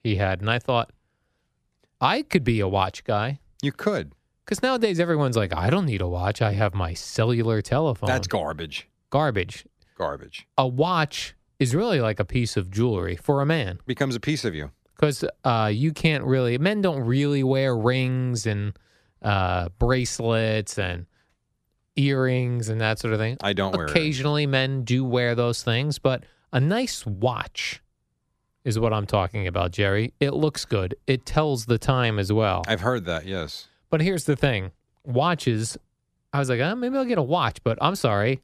he had, and I thought. I could be a watch guy you could because nowadays everyone's like I don't need a watch I have my cellular telephone that's garbage garbage garbage a watch is really like a piece of jewelry for a man becomes a piece of you because uh, you can't really men don't really wear rings and uh, bracelets and earrings and that sort of thing I don't occasionally wear occasionally men do wear those things but a nice watch is what i'm talking about jerry it looks good it tells the time as well i've heard that yes but here's the thing watches i was like eh, maybe i'll get a watch but i'm sorry